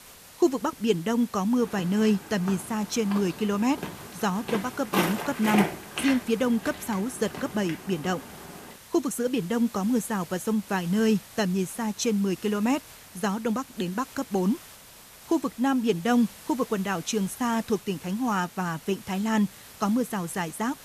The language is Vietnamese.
Khu vực Bắc Biển Đông có mưa vài nơi, tầm nhìn xa trên 10 km, gió Đông Bắc cấp 4, cấp 5, riêng phía Đông cấp 6, giật cấp 7, biển động. Khu vực giữa Biển Đông có mưa rào và rông vài nơi, tầm nhìn xa trên 10 km, gió Đông Bắc đến Bắc cấp 4. Khu vực Nam Biển Đông, khu vực quần đảo Trường Sa thuộc tỉnh Khánh Hòa và Vịnh Thái Lan có mưa rào rải rác